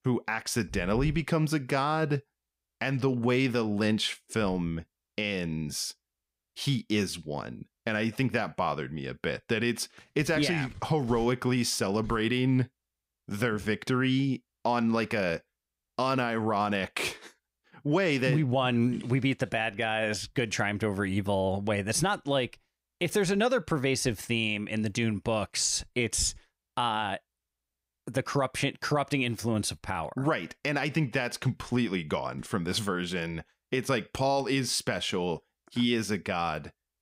who accidentally becomes a god and the way the Lynch film ends, he is one. And I think that bothered me a bit that it's it's actually yeah. heroically celebrating their victory on like a unironic way that we won. We beat the bad guys. Good triumphed over evil way. That's not like if there's another pervasive theme in the Dune books, it's, uh, the corruption, corrupting influence of power. Right. And I think that's completely gone from this version. It's like Paul is special. He is a god.